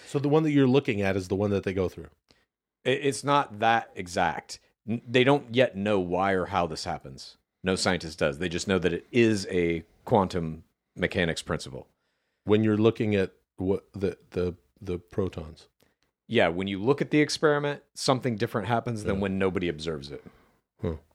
so the one that you're looking at is the one that they go through it, it's not that exact N- they don't yet know why or how this happens no scientist does they just know that it is a quantum mechanics principle when you're looking at. What the the the protons? Yeah, when you look at the experiment, something different happens yeah. than when nobody observes it. Huh.